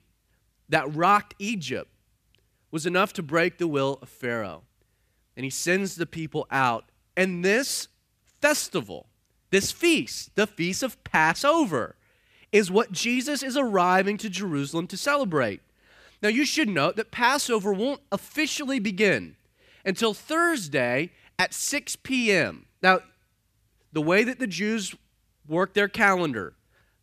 that rocked Egypt was enough to break the will of Pharaoh. And he sends the people out. And this festival, this feast, the feast of Passover, is what Jesus is arriving to Jerusalem to celebrate. Now you should note that Passover won't officially begin until Thursday at 6 p.m. Now the way that the Jews work their calendar,